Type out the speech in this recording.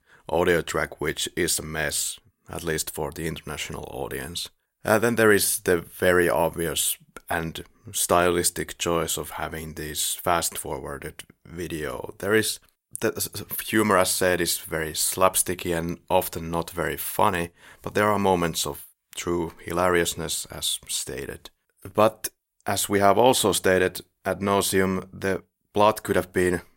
audio track, which is a mess, at least for the international audience. And then there is the very obvious and stylistic choice of having this fast-forwarded video. There is, the humor, as said, is very slapsticky and often not very funny, but there are moments of true hilariousness, as stated but as we have also stated at nauseum the plot could have been